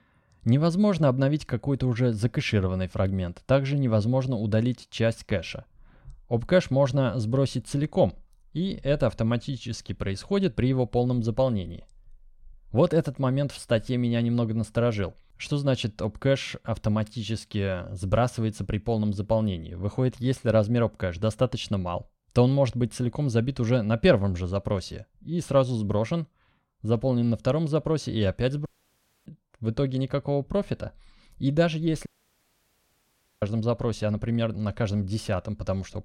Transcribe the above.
Невозможно обновить какой-то уже закэшированный фрагмент. Также невозможно удалить часть кэша. Обкэш можно сбросить целиком, и это автоматически происходит при его полном заполнении. Вот этот момент в статье меня немного насторожил. Что значит обкэш автоматически сбрасывается при полном заполнении? Выходит, если размер обкэш достаточно мал, то он может быть целиком забит уже на первом же запросе и сразу сброшен, заполнен на втором запросе и опять сброшен в итоге никакого профита. И даже если каждом запросе, а, например, на каждом десятом, потому что